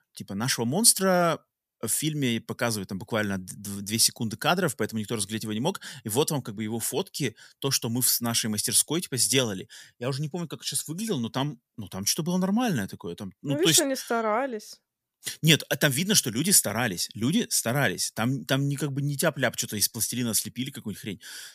типа нашего монстра в фильме показывают там, буквально 2 секунды кадров, поэтому никто разглядеть его не мог. И вот вам как бы его фотки, то, что мы в нашей мастерской типа сделали. Я уже не помню, как это сейчас выглядело, но там, ну, там что-то было нормальное такое. Там, ну, ну видишь, есть... они старались. Нет, а там видно, что люди старались. Люди старались. Там, там не как бы не тяп что-то из пластилина слепили какую-нибудь хрень.